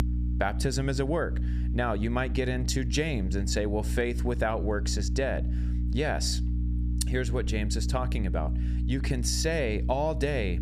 Baptism is a work. Now, you might get into James and say, Well, faith without works is dead. Yes, here's what James is talking about. You can say all day